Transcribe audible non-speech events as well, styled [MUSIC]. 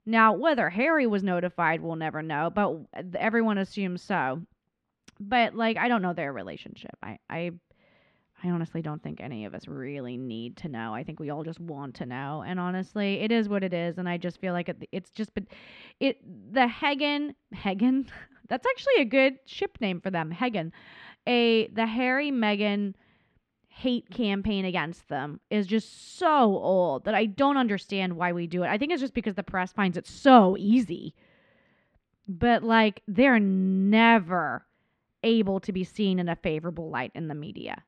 now whether harry was notified we'll never know but everyone assumes so but like i don't know their relationship i i i honestly don't think any of us really need to know i think we all just want to know and honestly it is what it is and i just feel like it, it's just been, it the heggen heggen [LAUGHS] that's actually a good ship name for them heggen a the harry megan hate campaign against them is just so old that i don't understand why we do it i think it's just because the press finds it so easy but like they're never able to be seen in a favorable light in the media